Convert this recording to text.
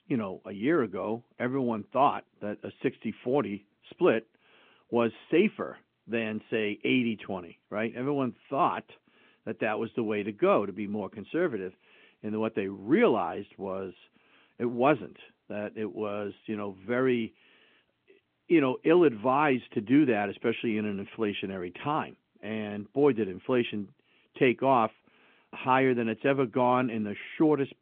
you know, a year ago, everyone thought that a 60 40 split was safer than, say, 80 20, right? Everyone thought that that was the way to go to be more conservative. And what they realized was it wasn't, that it was, you know, very, you know, ill advised to do that, especially in an inflationary time. And boy, did inflation take off. Higher than it's ever gone in the shortest